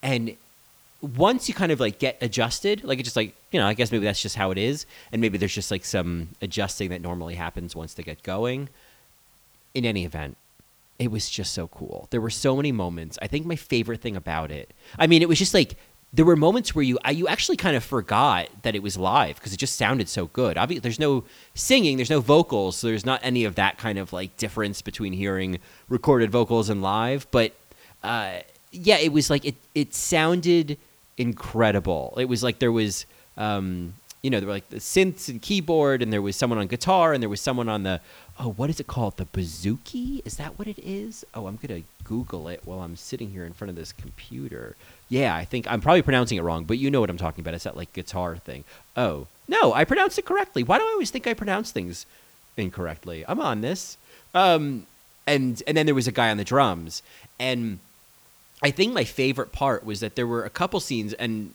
and once you kind of like get adjusted like it's just like you know I guess maybe that's just how it is and maybe there's just like some adjusting that normally happens once they get going in any event it was just so cool. There were so many moments. I think my favorite thing about it. I mean, it was just like there were moments where you you actually kind of forgot that it was live because it just sounded so good. Obviously, there's no singing, there's no vocals, so there's not any of that kind of like difference between hearing recorded vocals and live. But uh, yeah, it was like it it sounded incredible. It was like there was. Um, you know there were like the synths and keyboard and there was someone on guitar and there was someone on the oh what is it called the bazooki is that what it is oh i'm going to google it while i'm sitting here in front of this computer yeah i think i'm probably pronouncing it wrong but you know what i'm talking about it's that like guitar thing oh no i pronounced it correctly why do i always think i pronounce things incorrectly i'm on this um and and then there was a guy on the drums and i think my favorite part was that there were a couple scenes and